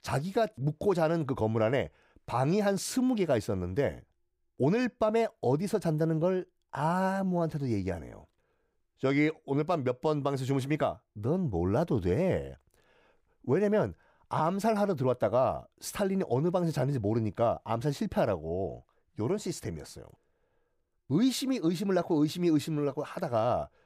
자기가 묵고 자는 그 건물 안에 방이 한 스무 개가 있었는데, 오늘 밤에 어디서 잔다는 걸 아무한테도 얘기안해요 저기, 오늘 밤몇번 방에서 주무십니까? 넌 몰라도 돼. 왜냐면, 암살하러 들어왔다가, 스탈린이 어느 방에서 자는지 모르니까, 암살 실패하라고. 요런 시스템이었어요. 의심이 의심을 낳고, 의심이 의심을 낳고 하다가,